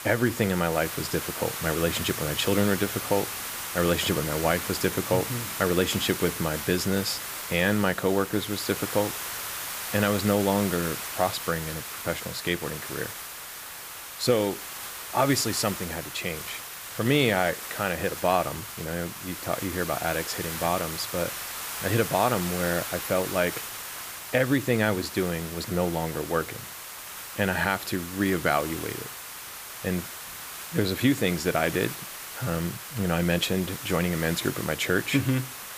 everything in my life was difficult. My relationship with my children were difficult, my relationship with my wife was difficult, mm-hmm. my relationship with my business and my coworkers was difficult, and I was no longer prospering in a professional skateboarding career. So obviously, something had to change for me, I kind of hit a bottom. you know you talk, you hear about addicts hitting bottoms, but I hit a bottom where I felt like everything I was doing was no longer working. And I have to reevaluate it. And there's a few things that I did. Um, you know, I mentioned joining a men's group at my church.